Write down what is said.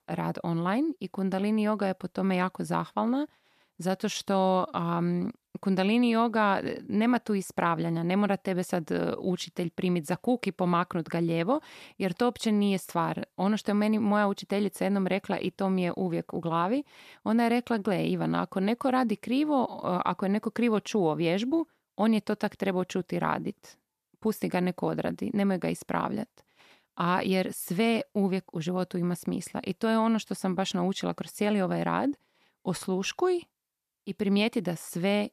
rad online i Kundalini Yoga je po tome jako zahvalna zato što um, Kundalini Yoga nema tu ispravljanja, ne mora tebe sad učitelj primiti za kuk i pomaknuti ga ljevo jer to uopće nije stvar. Ono što je meni moja učiteljica jednom rekla i to mi je uvijek u glavi, ona je rekla gle Ivana ako neko radi krivo, uh, ako je neko krivo čuo vježbu, on je to tak trebao čuti raditi. Pusti ga neko odradi, nemoj ga ispravljati a jer sve uvijek u životu ima smisla. I to je ono što sam baš naučila kroz cijeli ovaj rad. Osluškuj i primijeti da sve